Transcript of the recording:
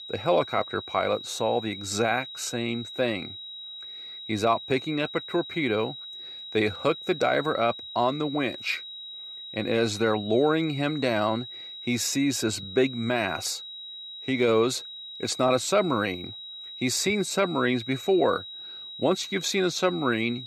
the helicopter pilot saw the exact same thing. He's out picking up a torpedo. They hook the diver up on the winch. And as they're lowering him down, he sees this big mass. He goes, it's not a submarine. He's seen submarines before. Once you've seen a submarine,